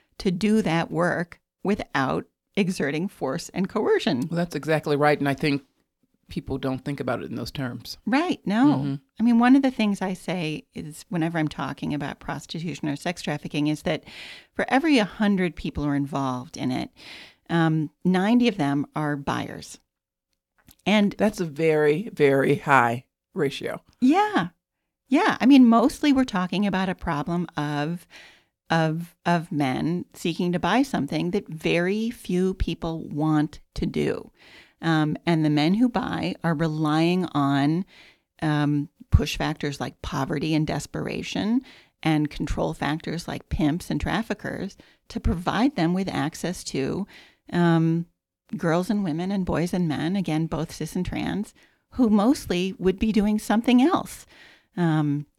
to do that work without exerting force and coercion. Well, that's exactly right. And I think people don't think about it in those terms. Right. No. Mm-hmm. I mean, one of the things I say is whenever I'm talking about prostitution or sex trafficking is that for every 100 people who are involved in it, um, 90 of them are buyers. And that's a very, very high ratio. Yeah yeah I mean, mostly we're talking about a problem of of of men seeking to buy something that very few people want to do. Um, and the men who buy are relying on um, push factors like poverty and desperation and control factors like pimps and traffickers to provide them with access to um, girls and women and boys and men, again, both cis and trans, who mostly would be doing something else. Um,